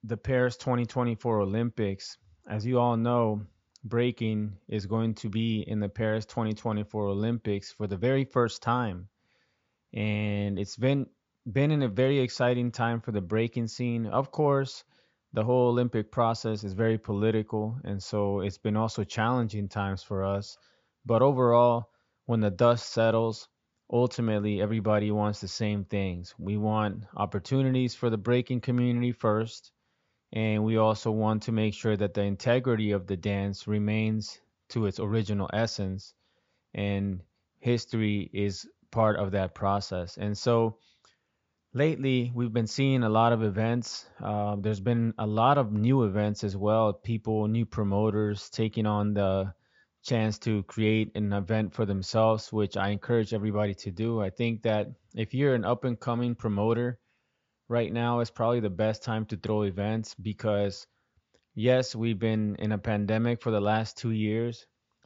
the Paris 2024 Olympics. As you all know, breaking is going to be in the Paris 2024 Olympics for the very first time and it's been been in a very exciting time for the breaking scene. Of course, the whole Olympic process is very political and so it's been also challenging times for us. But overall, when the dust settles, Ultimately, everybody wants the same things. We want opportunities for the breaking community first. And we also want to make sure that the integrity of the dance remains to its original essence. And history is part of that process. And so lately, we've been seeing a lot of events. Uh, there's been a lot of new events as well, people, new promoters taking on the chance to create an event for themselves, which I encourage everybody to do. I think that if you're an up and coming promoter right now, it's probably the best time to throw events because yes, we've been in a pandemic for the last two years,